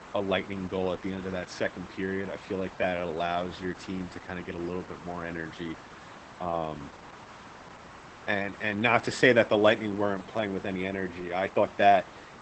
a lightning goal at the end of that second period. I feel like that allows your team to kind of get a little bit more energy, um, and and not to say that the Lightning weren't playing with any energy. I thought that